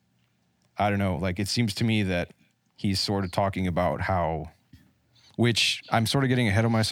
i don't know like it seems to me that He's sort of talking about how, which I'm sort of getting ahead of